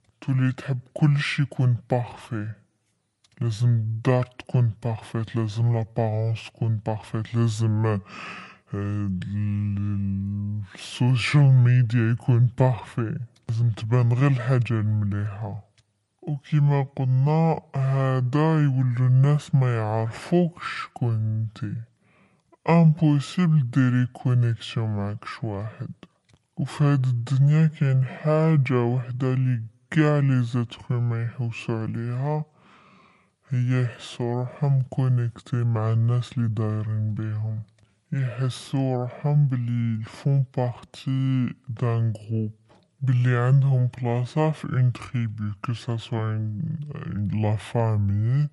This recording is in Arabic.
تولي تحب كل شيء يكون بارفي لازم الدار تكون بارفيت لازم لابارونس تكون بارفيت لازم السوشيال ميديا يكون بارفي لازم تبان غير الحاجة المليحة وكما قلنا هذا يولو الناس ما يعرفوكش شكون انت امبوسيبل ديري كونيكسيون معك واحد وفي هذه الدنيا كاين حاجه وحده اللي كاع لي ما عليها هي يحسوا روحهم كونيكتي مع الناس اللي دايرين بيهم يحسوا روحهم بلي الفون بارتي دان جروب بلي عندهم بلاصه في اون تريبي كو سا اون ان... لا فامي